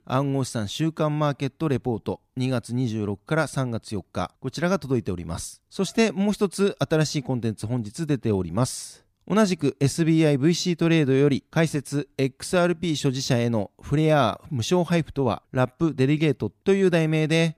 暗号資産週刊マーケットレポート2月26から3月4日こちらが届いております。そしてもう一つ新しいコンテンツ本日出ております。同じく SBIVC トレードより解説 XRP 所持者へのフレア無償配布とはラップデリゲートという題名で